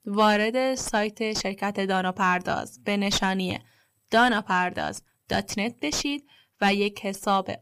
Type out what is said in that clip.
وارد سایت شرکت دانا پرداز به نشانی دانا پرداز بشید و یک حساب